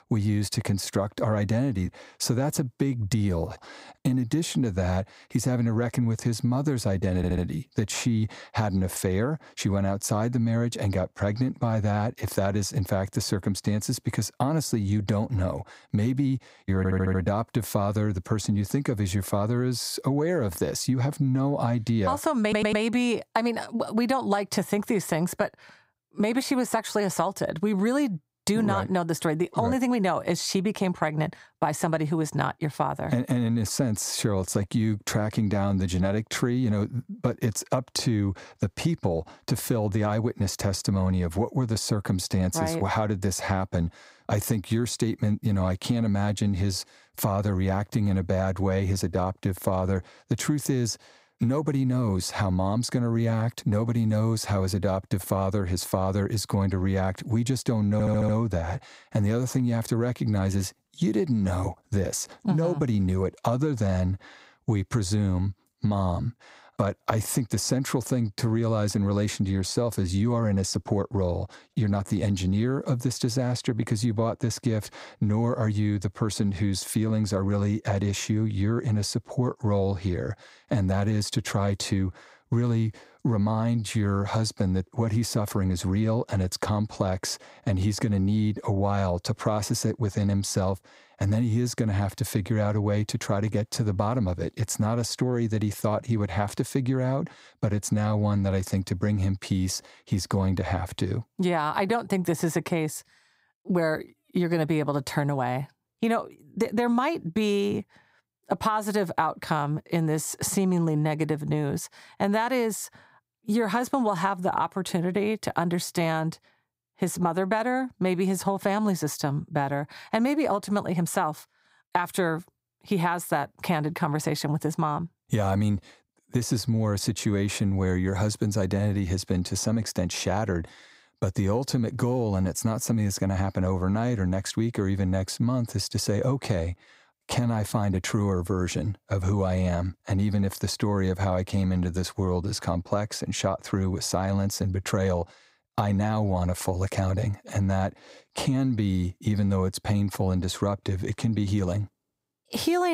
we use to construct our identity so that's a big deal in addition to that, he's having to reckon with his mother's identity that she had an affair, she went outside the marriage and got pregnant by that, if that is in fact the circumstances because honestly you don't know. Maybe your adoptive father, the person you think of as your father is aware of this. You have no idea. Also maybe, I mean, we don't like to think these things, but maybe she was sexually assaulted. We really do not right. know the story. The only right. thing we know is she became pregnant by somebody who is not your father. And, and in a sense, Cheryl, it's like you tracking down the genetic tree, you know. But it's up to the people to fill the eyewitness testimony of what were the circumstances, right. how did this happen? I think your statement, you know, I can't imagine his father reacting in a bad way. His adoptive father. The truth is. Nobody knows how mom's going to react. Nobody knows how his adoptive father, his father, is going to react. We just don't know that. And the other thing you have to recognize is you didn't know this. Uh-huh. Nobody knew it other than we presume mom. But I think the central thing to realize in relation to yourself is you are in a support role. You're not the engineer of this disaster because you bought this gift, nor are you the person whose feelings are really at issue. You're in a support role here. And that is to try to really remind your husband that what he's suffering is real and it's complex, and he's going to need a while to process it within himself. And then he is going to have to figure out a way to try to get to the bottom of it. It's not a story that he thought he would have to figure out, but it's now one that I think to bring him peace, he's going to have to. Yeah, I don't think this is a case where you're going to be able to turn away. You know, th- there might be. A positive outcome in this seemingly negative news. And that is your husband will have the opportunity to understand his mother better, maybe his whole family system better, and maybe ultimately himself after he has that candid conversation with his mom. Yeah, I mean, this is more a situation where your husband's identity has been to some extent shattered. But the ultimate goal, and it's not something that's going to happen overnight or next week or even next month, is to say, okay. Can I find a truer version of who I am? And even if the story of how I came into this world is complex and shot through with silence and betrayal, I now want a full accounting. And that can be, even though it's painful and disruptive, it can be healing.